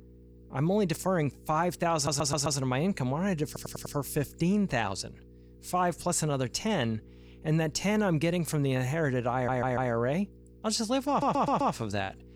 I'm only deferring 5,000 of my income. Why don't I defer 15,000? 5 plus another 10, and that 10 I'm getting from the inherited IRA. I'll just live off of that."